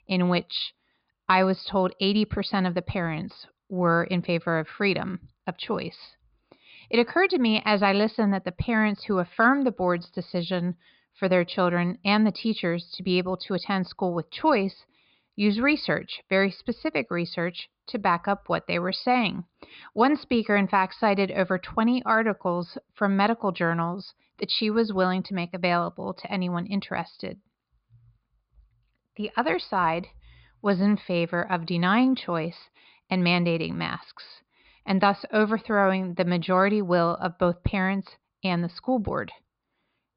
In which I was told 80% of the parents were in favor of freedom of choice. It occurred to me as I listened that the parents who affirmed the board's decision for their children and the teachers to be able to attend school with choice use research, very specific research, to back up what they were saying. One speaker, in fact, cited over 20 articles from medical journals that she was willing to make available to anyone interested. The other side was in favor of denying choice and mandating masks, and thus overthrowing the majority will of both parents and the school board.